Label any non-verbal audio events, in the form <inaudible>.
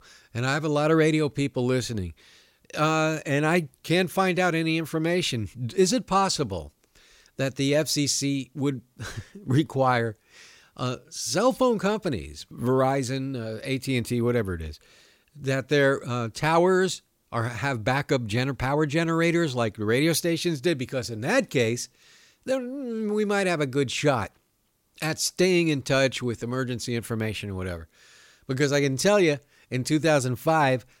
and i have a lot of radio people listening, uh, and i can't find out any information. is it possible that the fcc would <laughs> require uh, cell phone companies, verizon, uh, at&t, whatever it is, that their uh, towers are, have backup gener- power generators like the radio stations did, because in that case, then we might have a good shot at staying in touch with emergency information or whatever. Because I can tell you, in 2005,